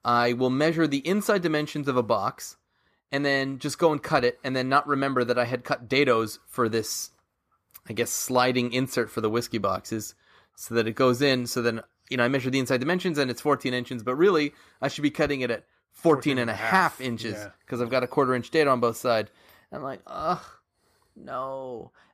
I will measure the inside dimensions of a box and then just go and cut it, and then not remember that I had cut dados for this. I guess sliding insert for the whiskey boxes. So that it goes in. So then, you know, I measure the inside dimensions, and it's 14 inches. But really, I should be cutting it at 14, 14 and, a and a half, half inches because yeah. I've got a quarter inch data on both sides. I'm like, ugh, no.